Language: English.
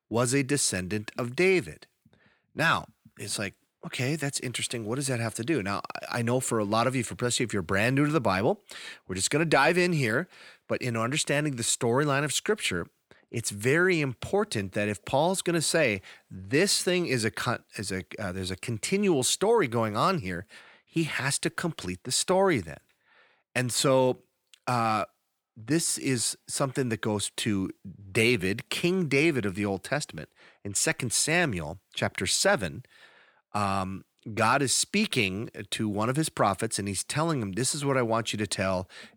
was a descendant of David. Now, it's like, okay, that's interesting. What does that have to do? Now, I know for a lot of you, for especially if you're brand new to the Bible, we're just gonna dive in here, but in understanding the storyline of Scripture, it's very important that if Paul's going to say this thing is a is a uh, there's a continual story going on here, he has to complete the story then, and so uh, this is something that goes to David, King David of the Old Testament, in Second Samuel chapter seven. Um, God is speaking to one of his prophets, and he's telling him, This is what I want you to tell